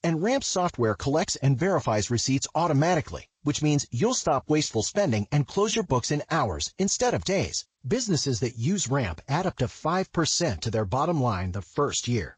and ramp's software collects and verifies receipts automatically which means you'll stop wasteful spending and close your books in hours instead of days Businesses that use Ramp add up to 5% to their bottom line the first year.